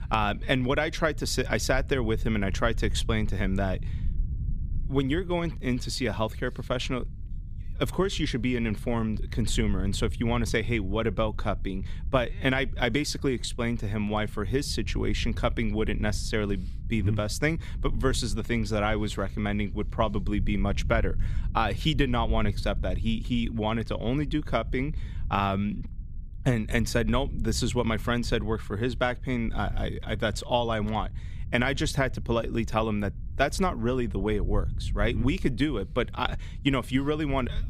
Um, and what I tried to say, si- I sat there with him, and I tried to explain to him that. When you're going in to see a healthcare professional, of course you should be an informed consumer. And so, if you want to say, "Hey, what about cupping?" But and I, I basically explained to him why, for his situation, cupping wouldn't necessarily be the mm-hmm. best thing, but versus the things that I was recommending, would probably be much better. Uh, he did not want to accept that. He he wanted to only do cupping, um, and and said, "No, nope, this is what my friend said worked for his back pain. I, I, I that's all I want." And I just had to politely tell him that. That's not really the way it works, right? Mm-hmm. We could do it, but I, you know, if you really want,